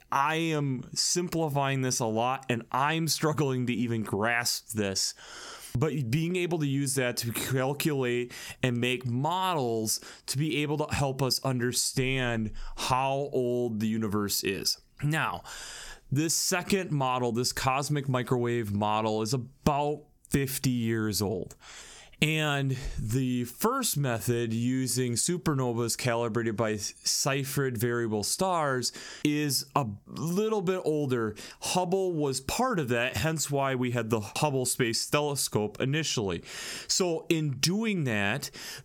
I am simplifying this a lot, and I'm struggling to even grasp this. But being able to use that to calculate and make models to be able to help us understand how old the universe is now this second model this cosmic microwave model is about 50 years old and the first method using supernovas calibrated by ciphered variable stars is a little bit older hubble was part of that hence why we had the hubble space telescope initially so in doing that